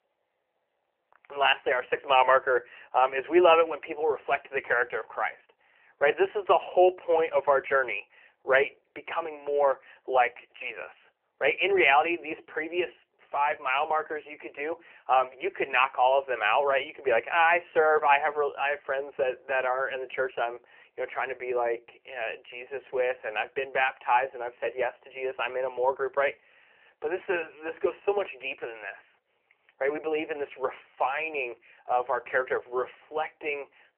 and lastly our sixth mile marker um, is we love it when people reflect the character of christ right this is the whole point of our journey right becoming more like jesus right in reality these previous five mile markers you could do um, you could knock all of them out right you could be like i serve i have, re- I have friends that, that aren't in the church that i'm you know, trying to be like uh, jesus with and i've been baptized and i've said yes to jesus i'm in a more group right but this is, this goes so much deeper than this right we believe in this refining of our character of reflecting